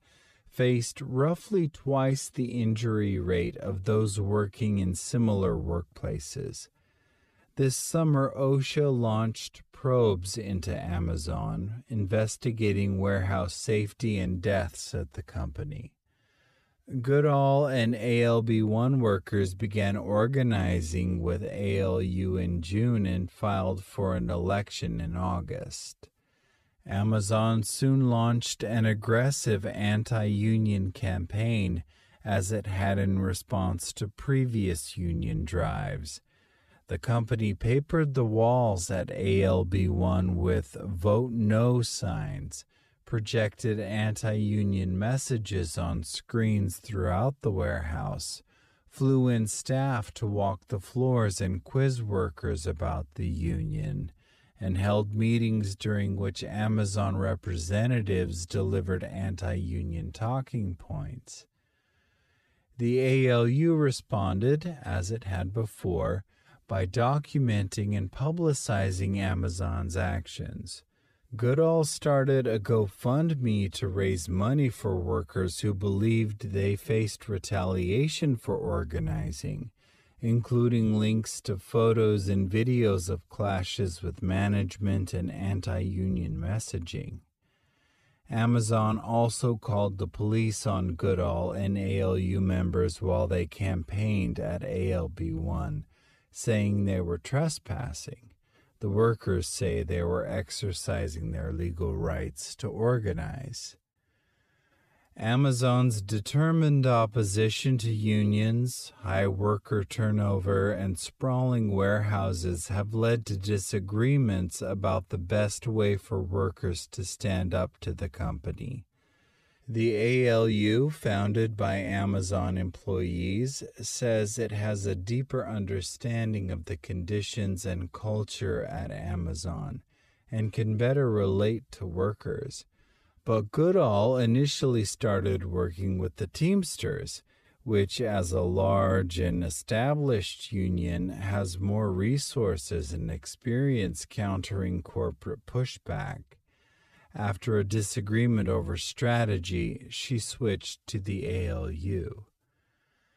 faced roughly twice the injury rate of those working in similar workplaces. This summer, OSHA launched probes into Amazon, investigating warehouse safety and deaths at the company. Goodall and ALB1 workers began organizing with ALU in June and filed for an election in August. Amazon soon launched an aggressive anti union campaign, as it had in response to previous union drives. The company papered the walls at ALB 1 with vote no signs, projected anti union messages on screens throughout the warehouse, flew in staff to walk the floors and quiz workers about the union, and held meetings during which Amazon representatives delivered anti union talking points. The ALU responded, as it had before, by documenting and publicizing Amazon's actions. Goodall started a GoFundMe to raise money for workers who believed they faced retaliation for organizing, including links to photos and videos of clashes with management and anti union messaging. Amazon also called the police on Goodall and ALU members while they campaigned at ALB1, saying they were trespassing. The workers say they were exercising their legal rights to organize. Amazon's determined opposition to unions, high worker turnover, and sprawling warehouses have led to disagreements about the best way for workers to stand up to the company. The ALU, founded by Amazon employees, says it has a deeper understanding of the conditions and culture at Amazon and can better relate to workers. But Goodall initially started working with the Teamsters, which, as a large and established union, has more resources and experience countering corporate pushback. After a disagreement over strategy, she switched to the ALU.